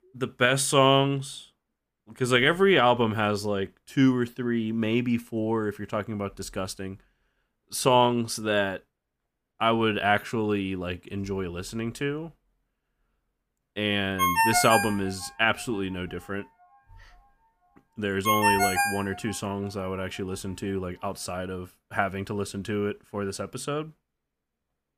the best songs, because like every album has like two or three, maybe four, if you're talking about disgusting songs that I would actually like enjoy listening to, and this album is absolutely no different. There's only like one or two songs I would actually listen to, like outside of having to listen to it for this episode.